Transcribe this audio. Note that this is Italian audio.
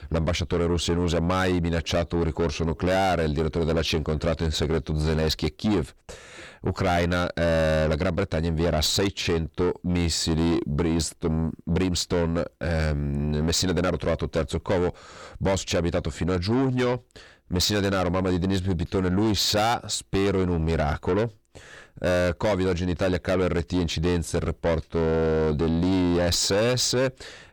L'ambasciatore russo in USA ha mai minacciato un ricorso nucleare. Il direttore della CE ha incontrato in segreto Zelensky a Kiev. Ucraina, eh, la Gran Bretagna invierà 600 missili Bristom, Brimstone. Ehm, Messina, denaro trovato terzo covo. Boss ci ha abitato fino a giugno. Messina Denaro, mamma di Denis Pipitone lui sa: Spero in un miracolo. Eh, Covid, oggi in Italia, Calo RT, incidenza il rapporto dell'ISS